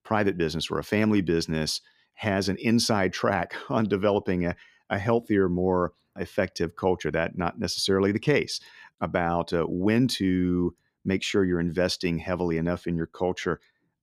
private business or a family business has an inside track on developing a, a healthier, more effective culture. That's not necessarily the case about uh, when to make sure you're investing heavily enough in your culture.